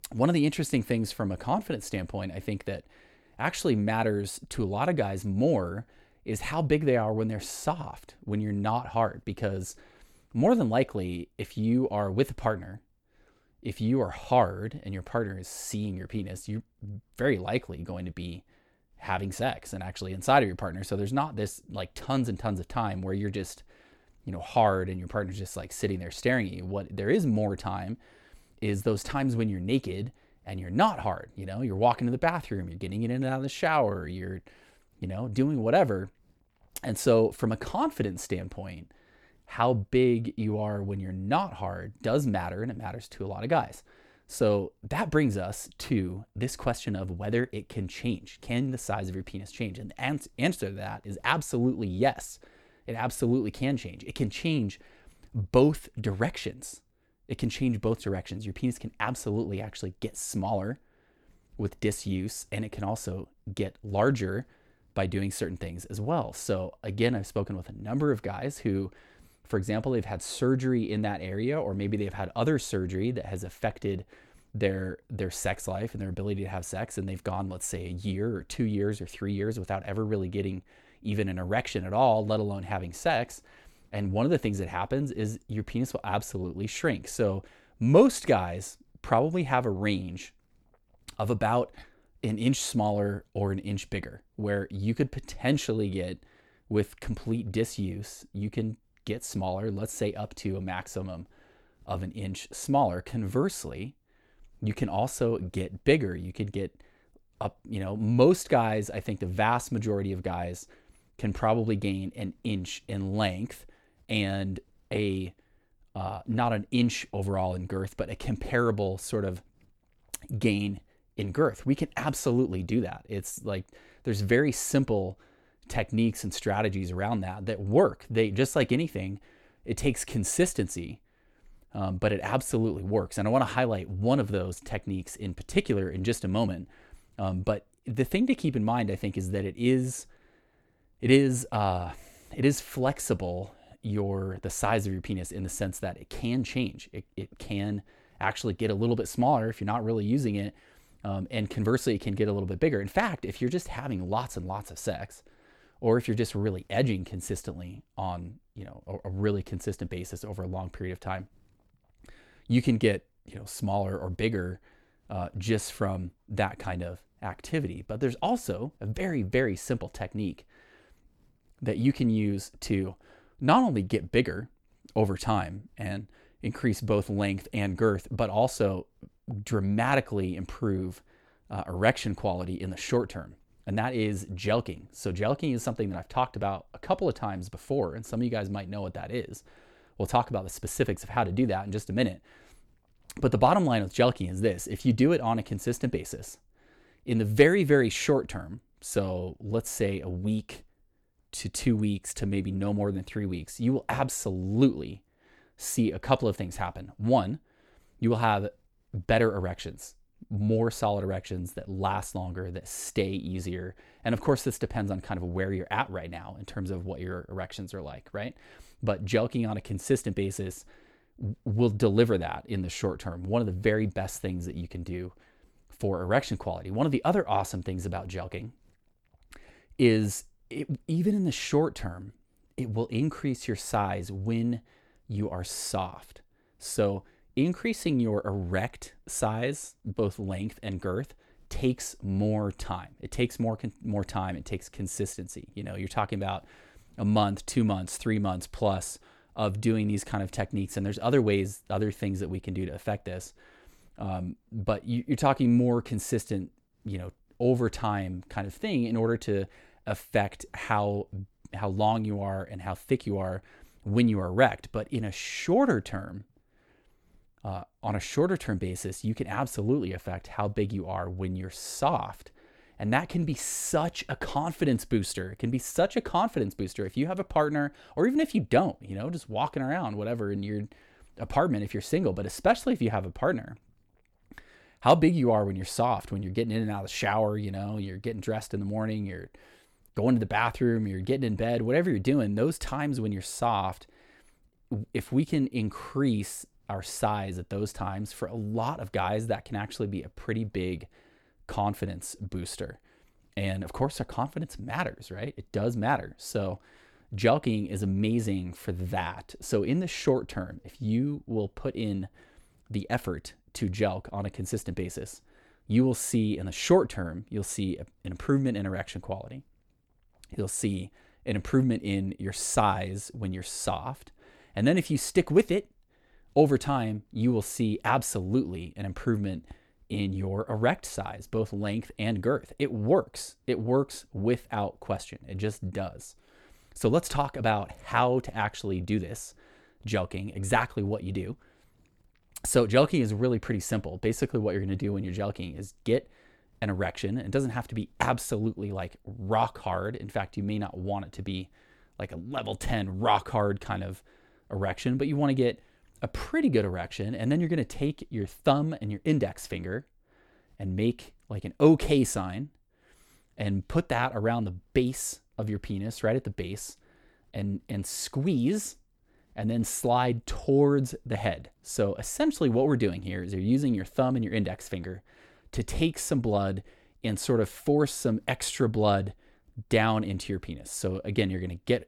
one of the interesting things from a confidence standpoint i think that actually matters to a lot of guys more is how big they are when they're soft, when you're not hard. Because more than likely, if you are with a partner, if you are hard and your partner is seeing your penis, you're very likely going to be having sex and actually inside of your partner. So there's not this like tons and tons of time where you're just, you know, hard and your partner's just like sitting there staring at you. What there is more time is those times when you're naked and you're not hard, you know, you're walking to the bathroom, you're getting in and out of the shower, you're, you know, doing whatever. And so, from a confidence standpoint, how big you are when you're not hard does matter, and it matters to a lot of guys. So, that brings us to this question of whether it can change. Can the size of your penis change? And the answer to that is absolutely yes. It absolutely can change. It can change both directions. It can change both directions. Your penis can absolutely actually get smaller with disuse, and it can also get larger by doing certain things as well so again i've spoken with a number of guys who for example they've had surgery in that area or maybe they've had other surgery that has affected their, their sex life and their ability to have sex and they've gone let's say a year or two years or three years without ever really getting even an erection at all let alone having sex and one of the things that happens is your penis will absolutely shrink so most guys probably have a range of about an inch smaller or an inch bigger, where you could potentially get with complete disuse, you can get smaller, let's say up to a maximum of an inch smaller. Conversely, you can also get bigger. You could get up, you know, most guys, I think the vast majority of guys can probably gain an inch in length and a uh, not an inch overall in girth, but a comparable sort of gain. In girth. We can absolutely do that. It's like there's very simple techniques and strategies around that that work. They just like anything, it takes consistency um, but it absolutely works. and I want to highlight one of those techniques in particular in just a moment. Um, but the thing to keep in mind I think is that it is it is uh, it is flexible your the size of your penis in the sense that it can change. It, it can actually get a little bit smaller if you're not really using it. Um, and conversely it can get a little bit bigger. In fact, if you're just having lots and lots of sex or if you're just really edging consistently on you know a, a really consistent basis over a long period of time, you can get you know smaller or bigger uh, just from that kind of activity. but there's also a very very simple technique that you can use to not only get bigger over time and increase both length and girth, but also, Dramatically improve uh, erection quality in the short term, and that is jelking. So, jelking is something that I've talked about a couple of times before, and some of you guys might know what that is. We'll talk about the specifics of how to do that in just a minute. But the bottom line with jelking is this if you do it on a consistent basis in the very, very short term, so let's say a week to two weeks to maybe no more than three weeks, you will absolutely see a couple of things happen. One, you will have better erections, more solid erections that last longer, that stay easier. And of course this depends on kind of where you're at right now in terms of what your erections are like, right? But jelking on a consistent basis will deliver that in the short term. One of the very best things that you can do for erection quality. One of the other awesome things about jelking is it, even in the short term, it will increase your size when you are soft. So Increasing your erect size, both length and girth, takes more time. It takes more more time. It takes consistency. You know, you're talking about a month, two months, three months plus of doing these kind of techniques. And there's other ways, other things that we can do to affect this. Um, but you're talking more consistent, you know, over time kind of thing in order to affect how how long you are and how thick you are when you are erect. But in a shorter term. On a shorter term basis, you can absolutely affect how big you are when you're soft. And that can be such a confidence booster. It can be such a confidence booster if you have a partner, or even if you don't, you know, just walking around, whatever, in your apartment if you're single, but especially if you have a partner, how big you are when you're soft, when you're getting in and out of the shower, you know, you're getting dressed in the morning, you're going to the bathroom, you're getting in bed, whatever you're doing, those times when you're soft, if we can increase. Our size at those times for a lot of guys, that can actually be a pretty big confidence booster. And of course, our confidence matters, right? It does matter. So, jelking is amazing for that. So, in the short term, if you will put in the effort to jelk on a consistent basis, you will see in the short term, you'll see an improvement in erection quality. You'll see an improvement in your size when you're soft. And then, if you stick with it, over time, you will see absolutely an improvement in your erect size, both length and girth. It works. It works without question. It just does. So, let's talk about how to actually do this jelking, exactly what you do. So, jelking is really pretty simple. Basically, what you're going to do when you're jelking is get an erection. It doesn't have to be absolutely like rock hard. In fact, you may not want it to be like a level 10 rock hard kind of erection, but you want to get a pretty good erection and then you're going to take your thumb and your index finger and make like an okay sign and put that around the base of your penis right at the base and and squeeze and then slide towards the head so essentially what we're doing here is you're using your thumb and your index finger to take some blood and sort of force some extra blood down into your penis so again you're going to get